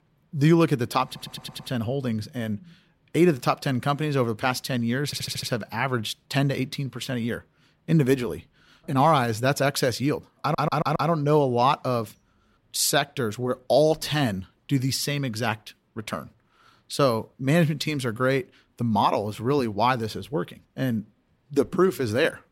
Do you look at the top ten holdings and eight of the top ten companies over the past ten years have averaged 10 to 18% a year individually? In our eyes, that's excess yield. I don't know a lot of Sectors where all 10 do the same exact return. So, management teams are great. The model is really why this is working. And the proof is there